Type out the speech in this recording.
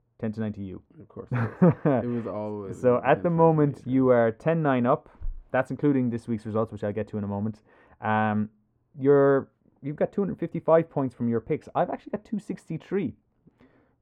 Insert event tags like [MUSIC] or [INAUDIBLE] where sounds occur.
10-9 to 90 you of course it was always [LAUGHS] so at the moment you are 10 9 up that's including this week's results which i'll get to in a moment um you're you've got 255 points from your picks i've actually got 263